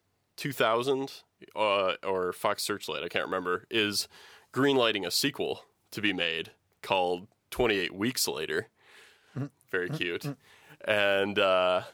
2000 uh, or Fox Searchlight, I can't remember, is greenlighting a sequel to be made called 28 Weeks Later. Mm-hmm. Very mm-hmm. cute. Mm-hmm. And.